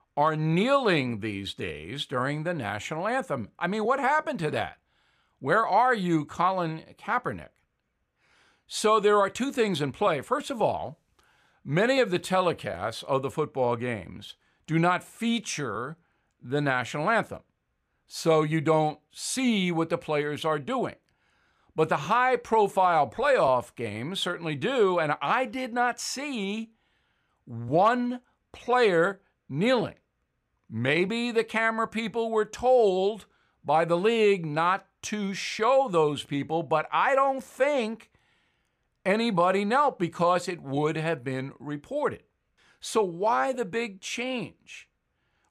are kneeling these days during the national anthem? I mean, what happened to that? Where are you, Colin Kaepernick? So there are two things in play. First of all, Many of the telecasts of the football games do not feature the national anthem, so you don't see what the players are doing. But the high profile playoff games certainly do, and I did not see one player kneeling. Maybe the camera people were told by the league not to show those people, but I don't think. Anybody knelt because it would have been reported. So, why the big change?